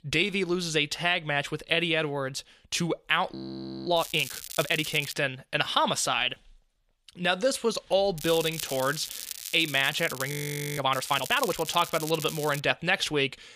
Davey loses a tag match with Eddie Edwards to Outlaw Inc. of Eddie Kingston and Homicide. Now, this was all building towards a match at Ring of Honor's final battle, which we'll talk about a little bit more in depth next week,